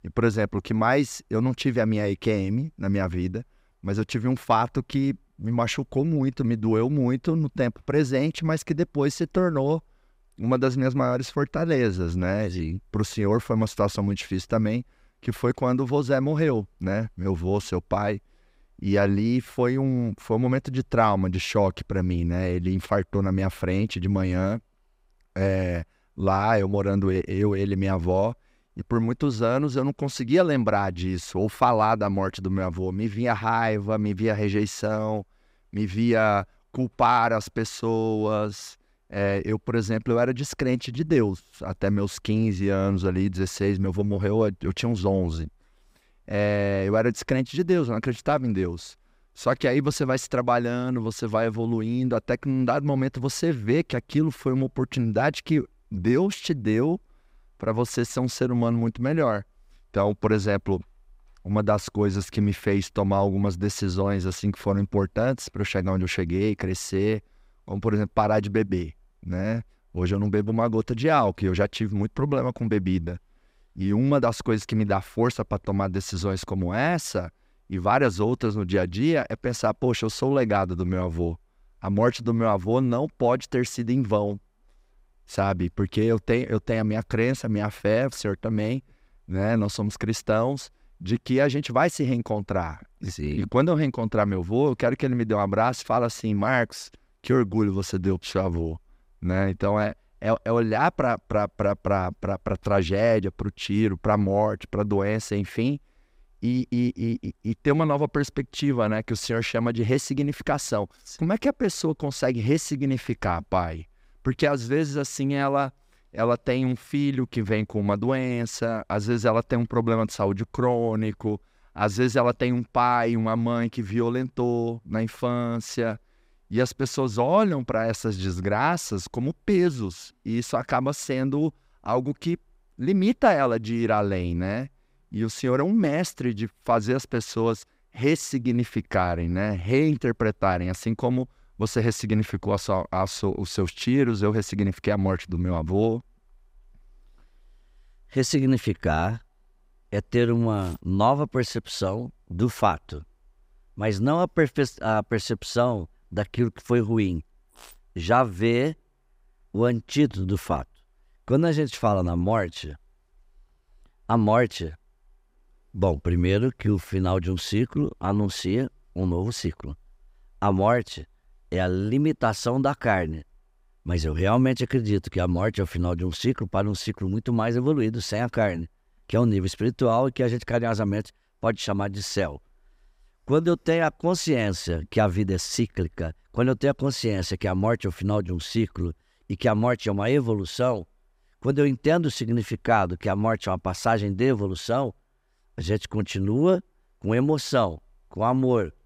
e por exemplo o que mais eu não tive a minha EQM na minha vida mas eu tive um fato que me machucou muito me doeu muito no tempo presente mas que depois se tornou uma das minhas maiores fortalezas né para o senhor foi uma situação muito difícil também que foi quando o vô Zé morreu, né? Meu avô, seu pai. E ali foi um, foi um momento de trauma, de choque para mim, né? Ele infartou na minha frente de manhã, é, lá, eu morando, eu, ele minha avó. E por muitos anos eu não conseguia lembrar disso ou falar da morte do meu avô. Me vinha raiva, me vinha rejeição, me via culpar as pessoas. É, eu, por exemplo, eu era descrente de Deus, até meus 15 anos ali, 16, meu avô morreu, eu tinha uns 11. É, eu era descrente de Deus, eu não acreditava em Deus. Só que aí você vai se trabalhando, você vai evoluindo, até que num dado momento você vê que aquilo foi uma oportunidade que Deus te deu para você ser um ser humano muito melhor. Então, por exemplo, uma das coisas que me fez tomar algumas decisões assim que foram importantes para eu chegar onde eu cheguei, crescer como por exemplo, parar de beber, né? Hoje eu não bebo uma gota de álcool, que eu já tive muito problema com bebida. E uma das coisas que me dá força para tomar decisões como essa e várias outras no dia a dia é pensar, poxa, eu sou o legado do meu avô. A morte do meu avô não pode ter sido em vão. Sabe? Porque eu tenho eu tenho a minha crença, a minha fé, o senhor também, né? Nós somos cristãos de que a gente vai se reencontrar. E, e quando eu reencontrar meu avô, eu quero que ele me dê um abraço e fala assim: Marcos... Que orgulho você deu pro seu avô, né? Então é, é, é olhar para para tragédia, pro tiro, pra morte, para doença, enfim, e, e, e, e ter uma nova perspectiva, né? Que o senhor chama de ressignificação. Sim. Como é que a pessoa consegue ressignificar, pai? Porque às vezes, assim, ela, ela tem um filho que vem com uma doença, às vezes ela tem um problema de saúde crônico, às vezes ela tem um pai, uma mãe que violentou na infância. E as pessoas olham para essas desgraças como pesos. E isso acaba sendo algo que limita ela de ir além. Né? E o senhor é um mestre de fazer as pessoas ressignificarem, né? reinterpretarem. Assim como você ressignificou a sua, a sua, os seus tiros, eu ressignifiquei a morte do meu avô. Ressignificar é ter uma nova percepção do fato, mas não a, perfe- a percepção. Daquilo que foi ruim. Já vê o antídoto do fato. Quando a gente fala na morte, a morte. Bom, primeiro que o final de um ciclo anuncia um novo ciclo. A morte é a limitação da carne. Mas eu realmente acredito que a morte é o final de um ciclo para um ciclo muito mais evoluído, sem a carne que é o um nível espiritual e que a gente carinhosamente pode chamar de céu. Quando eu tenho a consciência que a vida é cíclica, quando eu tenho a consciência que a morte é o final de um ciclo e que a morte é uma evolução, quando eu entendo o significado que a morte é uma passagem de evolução, a gente continua com emoção, com amor,